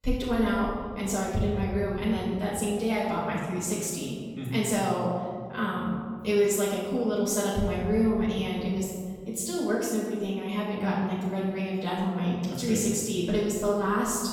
picked one out. And so I put it in my room. And then that same day, I bought my 360. Mm-hmm. And so um, it was like a cool little setup in my room. And it was, it still works and everything. I haven't gotten like the red ring of death on my That's 360, good. but it was the last,